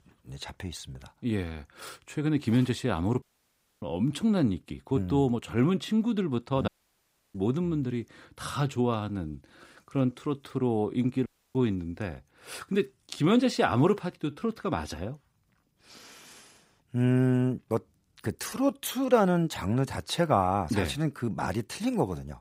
네 잡혀 있습니다. 예 최근에 김현재 씨의 아모르 파티는 정말 엄청난 인기. 그것도 음. 뭐 젊은 친구들부터 음. 나이 분까지 모든 분들이 다 좋아하는 그런 트로트로 인기를 끌고 있는데, 근데 김현재 씨의 아모르 파티도 트로트가 맞아요. 음그 뭐, 트로트라는 장르 자체가 네. 사실은 그 말이 틀린 거거든요.